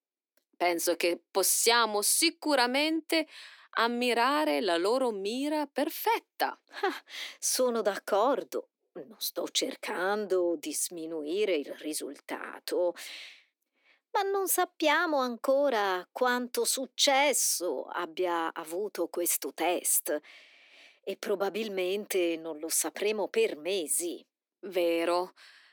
Penso che possiamo sicuramente ammirare la loro mira perfetta. Ah, sono d'accordo, non sto cercando di sminuire il risultato, ma non sappiamo ancora quanto successo abbia avuto questo test e probabilmente non lo sapremo per mesi, vero?